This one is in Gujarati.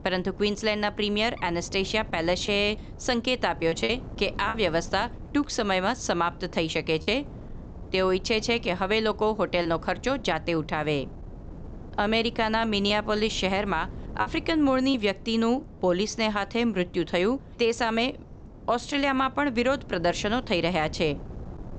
પરંતુ ક્વીન્સલેન્ડના પ્રીમિયર એનેસ્ટેશીયા પેલેસે સંકેત આપ્યો છે કે આ વ્યવસ્થા ટૂંક સમયમાં સમાપ્ત થઈ શકે છે તેઓ ઇચ્છે છે કે હવે લોકો હોટેલનો ખર્ચો જાતે ઉઠાવે અમેરિકાના મિનિયાપોલી શહેરમાં આફ્રિકન મૂળની વ્યક્તિનું પોલીસને હાથે મૃત્યુ થયું તે સામે ઓસ્ટ્રેલિયામાં પણ વિરોધ પ્રદર્શનો થઈ રહ્યા છે